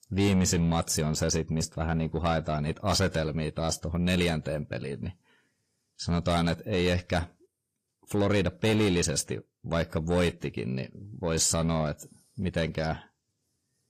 viimeisin matsi on se sitten, mistä vähän niin kuin haetaan niitä asetelmia taas tuohon neljänteen peliin, niin sanotaan, että ei ehkä Florida pelillisesti vaikka voittikin, niin voisi sanoa, että mitenkään